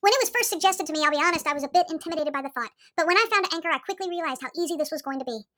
When it was first suggested to me, I'll be honest, I was a bit intimidated by the thought. But when I found Anchor, I quickly realized how easy this was going to be.